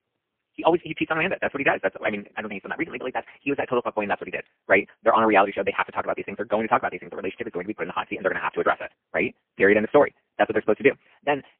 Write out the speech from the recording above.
He always he cheats on Amanda. That's what he does. That's I mean, I don't think he's done that recently, but like that's he was that total fuck boy, and that's what he did. Right? They're on a reality show. They have to talk about these things. They're going to talk about these things. The relationship is going to be put in the hot seat, and they're going to have to address it. Right? Period. End of story. That's what they're supposed to do. Then.